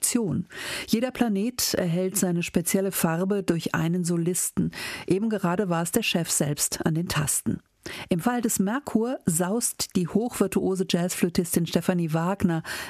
Jeder Planet erhält seine spezielle Farbe durch einen Solisten, eben gerade war es der Chef selbst an den Tasten. Im Fall des Merkur saust die hochvirtuose Jazzflötistin Stephanie Wagner